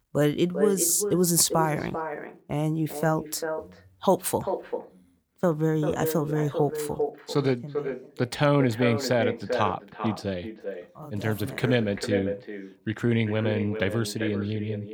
but it was it was inspiring, and you felt hopeful. felt very I felt very hopeful so that in there. The tone is being set at the top, you'd say, oh, in definite. terms of commitment to recruiting women, diversity in the union?